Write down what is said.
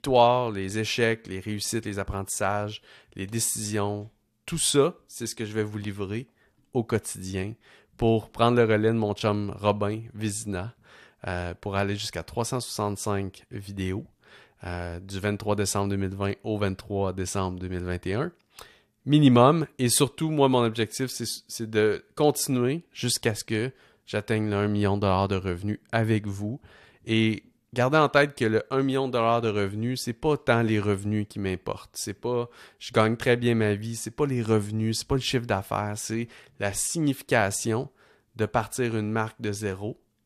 les échecs, les réussites, les apprentissages, les décisions, tout ça, c'est ce que je vais vous livrer au quotidien pour prendre le relais de mon chum Robin Vizina euh, pour aller jusqu'à 365 vidéos euh, du 23 décembre 2020 au 23 décembre 2021. Minimum. Et surtout, moi, mon objectif, c'est, c'est de continuer jusqu'à ce que j'atteigne le 1 million de dollars de revenus avec vous. Et Gardez en tête que le 1 million de dollars de revenus, ce n'est pas tant les revenus qui m'importent, ce n'est pas je gagne très bien ma vie, ce n'est pas les revenus, ce n'est pas le chiffre d'affaires, c'est la signification de partir une marque de zéro